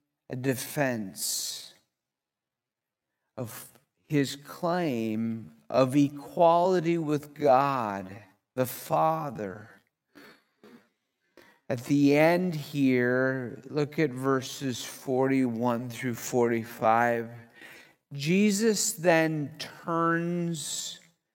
a defense of his claim of equality with God, the Father. At the end here, look at verses 41 through 45. Jesus then turns